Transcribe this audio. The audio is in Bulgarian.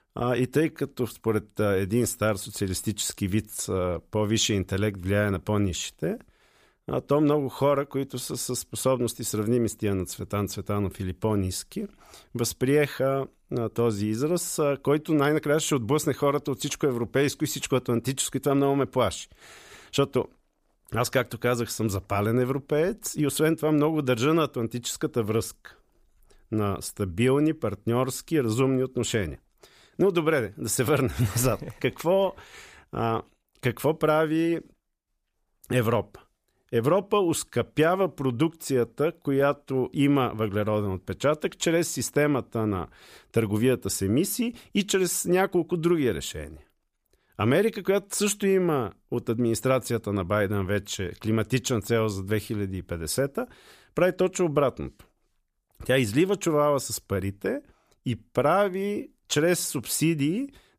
а, и тъй като според а, един стар социалистически вид по висшия интелект влияе на по-нищите, а, то много хора, които са с способности сравними с тия на Цветан Цветанов или възприеха а, този израз, а, който най-накрая ще отблъсне хората от всичко европейско и всичко атлантическо и това много ме плаши. Защото аз, както казах, съм запален европеец и освен това много държа на атлантическата връзка на стабилни, партньорски, разумни отношения. Но добре, да се върнем назад. Какво, а, какво прави Европа? Европа ускъпява продукцията, която има въглероден отпечатък, чрез системата на търговията с емисии и чрез няколко други решения. Америка, която също има от администрацията на Байден вече климатичен цел за 2050, прави точно обратното. Тя излива чувала с парите и прави чрез субсидии